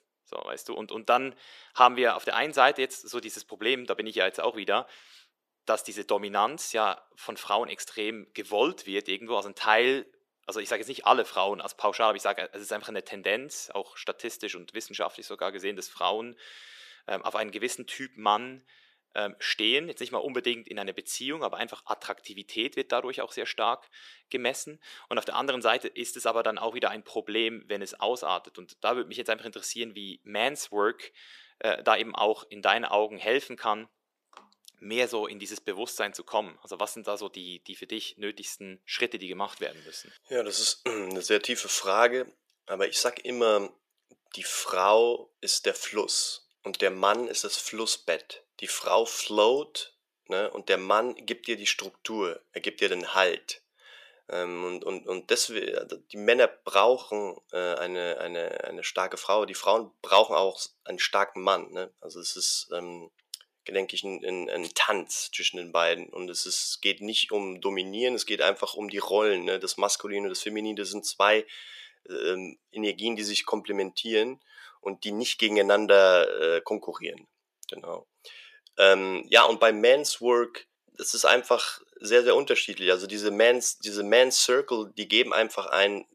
So, weißt du, und, und dann haben wir auf der einen Seite jetzt so dieses Problem, da bin ich ja jetzt auch wieder, dass diese Dominanz ja von Frauen extrem gewollt wird, irgendwo. Also ein Teil, also ich sage jetzt nicht alle Frauen als pauschal, aber ich sage, es ist einfach eine Tendenz, auch statistisch und wissenschaftlich sogar gesehen, dass Frauen äh, auf einen gewissen Typ Mann stehen, jetzt nicht mal unbedingt in einer Beziehung, aber einfach Attraktivität wird dadurch auch sehr stark gemessen. Und auf der anderen Seite ist es aber dann auch wieder ein Problem, wenn es ausartet. Und da würde mich jetzt einfach interessieren, wie Mans Work äh, da eben auch in deinen Augen helfen kann, mehr so in dieses Bewusstsein zu kommen. Also was sind da so die, die für dich nötigsten Schritte, die gemacht werden müssen? Ja, das ist eine sehr tiefe Frage. Aber ich sage immer, die Frau ist der Fluss und der Mann ist das Flussbett. Die Frau float, ne, und der Mann gibt dir die Struktur, er gibt dir den Halt. Ähm, und und, und deswegen, also die Männer brauchen äh, eine, eine, eine starke Frau, die Frauen brauchen auch einen starken Mann. Ne? Also es ist, ähm, denke ich, ein, ein, ein Tanz zwischen den beiden. Und es ist, geht nicht um Dominieren, es geht einfach um die Rollen. Ne? Das Maskuline und das Feminine, das sind zwei ähm, Energien, die sich komplementieren und die nicht gegeneinander äh, konkurrieren. Genau. Ähm, ja, und bei Mans Work, das ist einfach sehr, sehr unterschiedlich. Also diese Man's, diese Mans Circle, die geben einfach ein